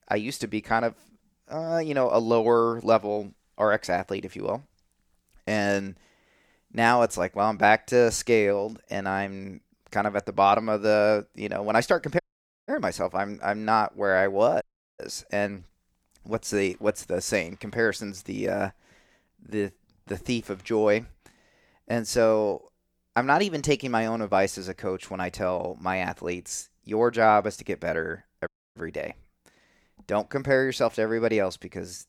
i used to be kind of uh, you know a lower level rx athlete if you will and now it's like well i'm back to scaled and i'm kind of at the bottom of the you know when i start comparing myself i'm i'm not where i was and what's the what's the saying comparisons the uh the the thief of joy and so i'm not even taking my own advice as a coach when i tell my athletes your job is to get better every day don't compare yourself to everybody else because